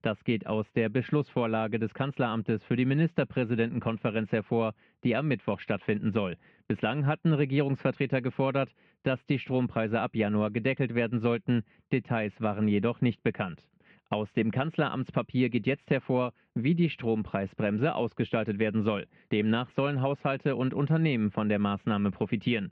Das geht aus der Beschlussvorlage des Kanzleramtes für die Ministerpräsidentenkonferenz hervor, die am Mittwoch stattfinden soll. Bislang hatten Regierungsvertreter gefordert, dass die Strompreise ab Januar gedeckelt werden sollten. Details waren jedoch nicht bekannt. Aus dem Kanzleramtspapier geht jetzt hervor, wie die Strompreisbremse ausgestaltet werden soll. Demnach sollen Haushalte und Unternehmen von der Maßnahme profitieren.